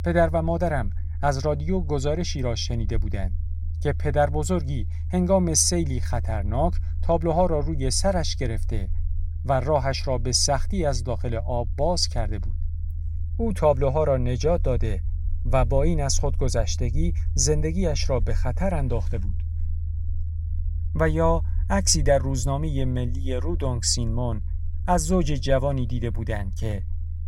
پدر و مادرم از رادیو گزارشی را شنیده بودند که پدر بزرگی هنگام سیلی خطرناک تابلوها را روی سرش گرفته و راهش را به سختی از داخل آب باز کرده بود. او تابلوها را نجات داده و با این از خودگذشتگی زندگیش را به خطر انداخته بود. و یا عکسی در روزنامه ملی رودونگ سینمون از زوج جوانی دیده بودند